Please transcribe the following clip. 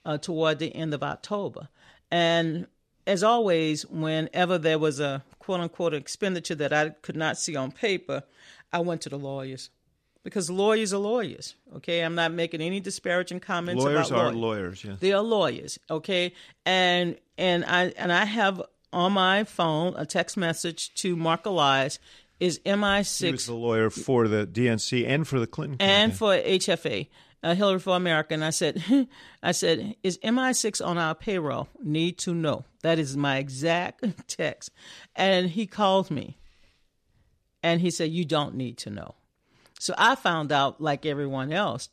uh, toward the end of October, and as always, whenever there was a quote unquote expenditure that I could not see on paper, I went to the lawyers because lawyers are lawyers. Okay, I'm not making any disparaging comments. Lawyers about are lawyers. lawyers yeah. They are lawyers. Okay, and and I and I have on my phone a text message to Mark Elias. Is MI6 a lawyer for the DNC and for the Clinton and candidate. for HFA, uh, Hillary for America? And I said, I said, Is MI6 on our payroll? Need to know. That is my exact text. And he called me and he said, You don't need to know. So I found out, like everyone else,